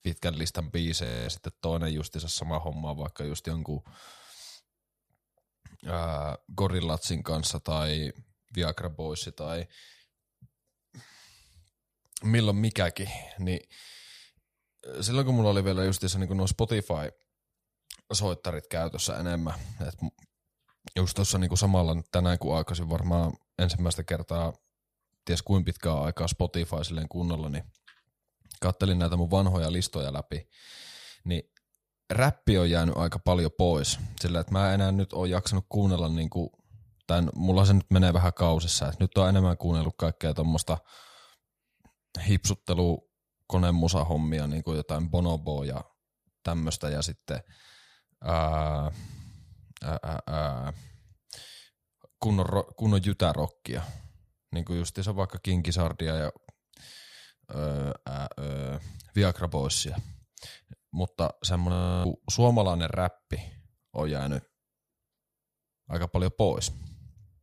pitkän listan biisejä ja sitten toinen justiinsa sama homma on vaikka just jonkun ää, Gorillatsin kanssa tai Viagra Boys, tai milloin mikäkin, niin Silloin kun mulla oli vielä justiinsa noin Spotify-soittarit käytössä enemmän, et just tuossa niin samalla tänään, kun aikasin varmaan ensimmäistä kertaa, ties kuinka pitkää aikaa Spotify silleen kunnolla, niin kattelin näitä mun vanhoja listoja läpi, niin räppi on jäänyt aika paljon pois. Sillä, että mä enää nyt oon jaksanut kuunnella, niin tän. mulla se nyt menee vähän kausissa, että nyt on enemmän kuunnellut kaikkea tuommoista hipsuttelua, konemusahommia, niin kuin jotain Bonobo ja tämmöistä ja sitten ää, ää, ää, kunnon, kunnon jytärockia, niin kuin se vaikka Kinkisardia ja Viagra mutta semmoinen kuin suomalainen räppi on jäänyt aika paljon pois.